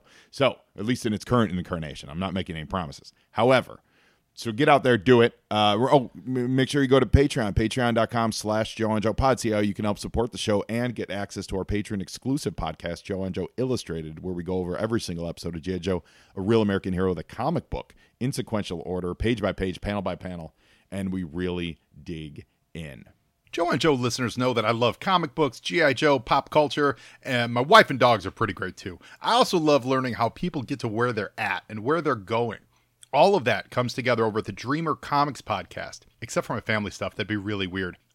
So, at least in its current incarnation, I'm not making any promises. However, so, get out there, do it. Uh, oh, make sure you go to Patreon, patreon.com slash Joe and Joe Pod. See how you can help support the show and get access to our Patreon exclusive podcast, Joe and Joe Illustrated, where we go over every single episode of G.I. Joe, a real American hero, the comic book, in sequential order, page by page, panel by panel, and we really dig in. Joe and Joe listeners know that I love comic books, G.I. Joe, pop culture, and my wife and dogs are pretty great too. I also love learning how people get to where they're at and where they're going. All of that comes together over at the Dreamer Comics Podcast, except for my family stuff. That'd be really weird.